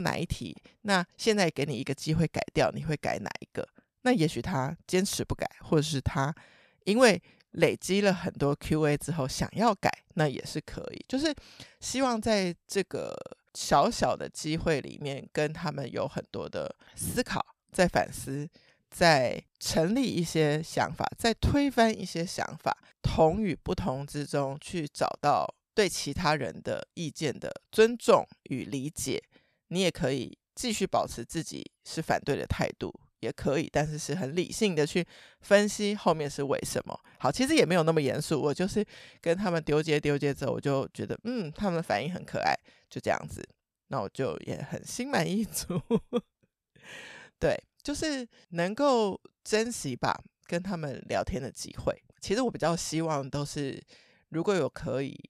哪一题，那现在给你一个机会改掉，你会改哪一个？那也许他坚持不改，或者是他因为累积了很多 Q&A 之后想要改，那也是可以。就是希望在这个小小的机会里面，跟他们有很多的思考，在反思。在成立一些想法，在推翻一些想法，同与不同之中去找到对其他人的意见的尊重与理解。你也可以继续保持自己是反对的态度，也可以，但是是很理性的去分析后面是为什么。好，其实也没有那么严肃，我就是跟他们丢接丢接着，我就觉得嗯，他们反应很可爱，就这样子，那我就也很心满意足。对。就是能够珍惜吧，跟他们聊天的机会。其实我比较希望都是，如果有可以